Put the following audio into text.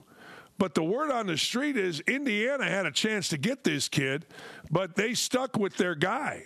but the word on the street is Indiana had a chance to get this kid, but they stuck with their guy.